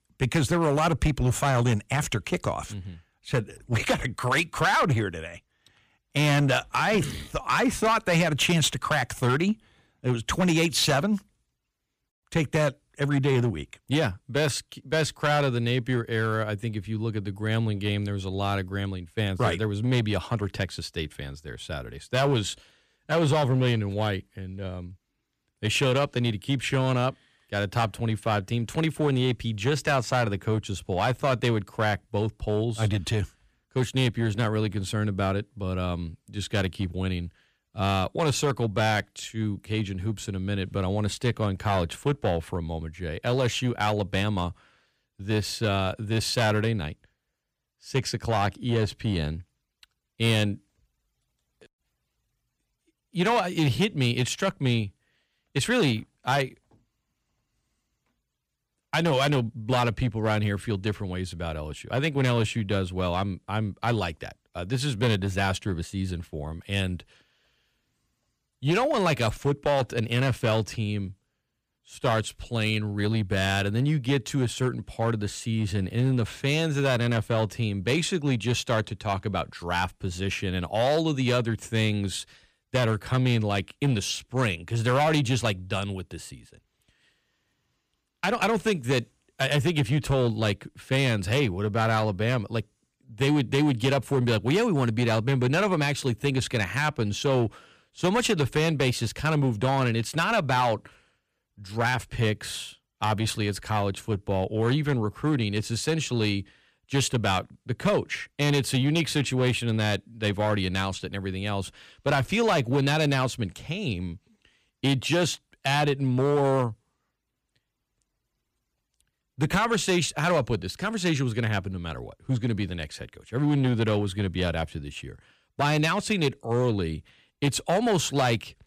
because there were a lot of people who filed in after kickoff. Mm-hmm. Said, "We got a great crowd here today." And uh, I, th- I thought they had a chance to crack 30. It was 28-7. Take that every day of the week. Yeah, best, best crowd of the Napier era. I think if you look at the Grambling game, there was a lot of Grambling fans. Right. So there was maybe 100 Texas State fans there Saturday. So that was that was all vermilion and white and um, they showed up. They need to keep showing up. Got a top twenty-five team, twenty-four in the AP, just outside of the coaches' poll. I thought they would crack both polls. I did too. Coach Napier is not really concerned about it, but um, just got to keep winning. I uh, want to circle back to Cajun hoops in a minute, but I want to stick on college football for a moment. Jay LSU Alabama this uh, this Saturday night, six o'clock ESPN, and you know it hit me. It struck me. It's really I. I know, I know a lot of people around here feel different ways about LSU. I think when LSU does well, I'm, I'm, I like that. Uh, this has been a disaster of a season for them, and you don't know want like a football, t- an NFL team starts playing really bad, and then you get to a certain part of the season, and then the fans of that NFL team basically just start to talk about draft position and all of the other things that are coming like in the spring because they're already just like done with the season. I don't I don't think that I think if you told like fans, hey, what about Alabama? Like they would they would get up for it and be like, Well, yeah, we want to beat Alabama, but none of them actually think it's gonna happen. So so much of the fan base has kind of moved on and it's not about draft picks, obviously it's college football or even recruiting. It's essentially just about the coach. And it's a unique situation in that they've already announced it and everything else. But I feel like when that announcement came, it just added more the conversation how do I put this? Conversation was going to happen no matter what. Who's going to be the next head coach? Everyone knew that O was going to be out after this year. By announcing it early, it's almost like